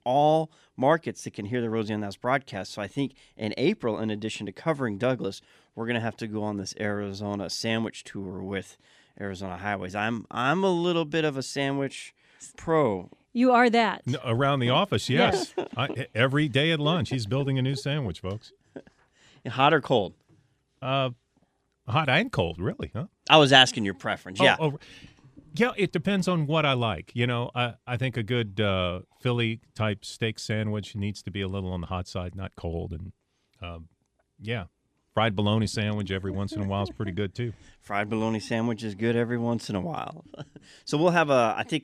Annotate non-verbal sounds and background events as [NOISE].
All markets that can hear the Rosie the House broadcast. So I think in April, in addition to covering Douglas, we're gonna have to go on this Arizona sandwich tour with Arizona highways. I'm I'm a little bit of a sandwich pro. You are that around the office. Yes. Yeah. [LAUGHS] I, every day at lunch, he's building a new sandwich, folks. Hot or cold? Uh, hot and cold, really, huh? I was asking your preference. Oh, yeah. Oh, yeah, it depends on what I like. You know, I I think a good uh, Philly type steak sandwich needs to be a little on the hot side, not cold. And um, yeah, fried bologna sandwich every [LAUGHS] once in a while is pretty good too. Fried bologna sandwich is good every once in a while. [LAUGHS] so we'll have a, I